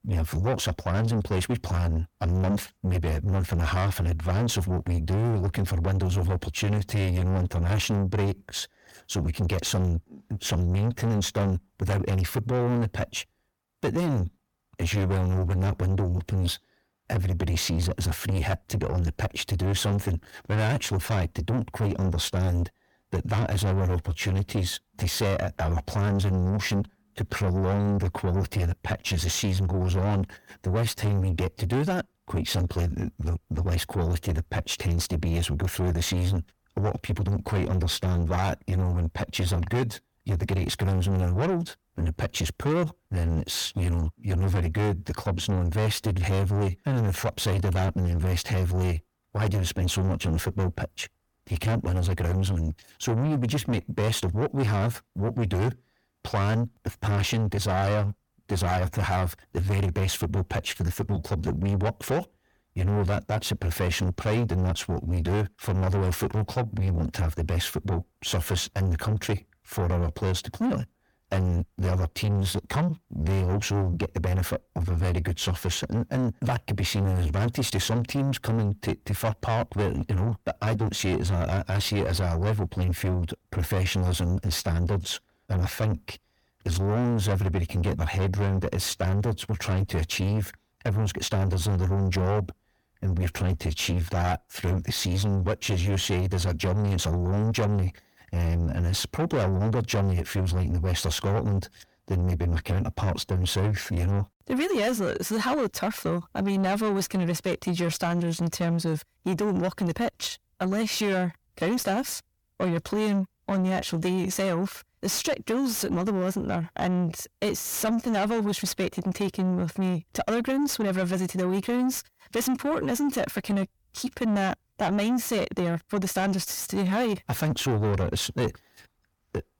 We have lots of plans in place. We plan a month, maybe a month and a half in advance of what we do, looking for windows of opportunity, you know international breaks, so we can get some some maintenance done without any football on the pitch. But then, as you well know, when that window opens, everybody sees it as a free hit to get on the pitch to do something. but in actual fact, they don 't quite understand that that is our opportunities to set our plans in motion. To prolong the quality of the pitch as the season goes on, the less time we get to do that, quite simply, the the less quality the pitch tends to be as we go through the season. A lot of people don't quite understand that. You know, when pitches are good, you're the greatest groundsman in the world. When the pitch is poor, then it's, you know, you're not very good. The club's not invested heavily. And then the flip side of that, when they invest heavily, why do we spend so much on the football pitch? You can't win as a groundsman. So we, we just make best of what we have, what we do plan with passion, desire, desire to have the very best football pitch for the football club that we work for. You know, that that's a professional pride and that's what we do. For Motherwell Football Club, we want to have the best football surface in the country for our players to play on. And the other teams that come, they also get the benefit of a very good surface. And, and that could be seen as an advantage to some teams coming to, to Fir Park where, you know, but I don't see it as a I, I see it as a level playing field, professionalism and standards. And I think as long as everybody can get their head around it, as standards we're trying to achieve, everyone's got standards in their own job, and we're trying to achieve that throughout the season. Which, as you say, there's a journey; it's a long journey, um, and it's probably a longer journey it feels like in the West of Scotland than maybe my counterparts down south. You know, it really is. It's a hallowed turf, though. I mean, I've always kind of respected your standards in terms of you don't walk in the pitch unless you're ground staff or you're playing on the actual day itself. The strict rules at Motherwell, isn't there? And it's something that I've always respected and taken with me to other grounds. Whenever I visited away grounds, but it's important, isn't it, for kind of keeping that, that mindset there for the standards to stay high. I think so, Laura. It's, it, it,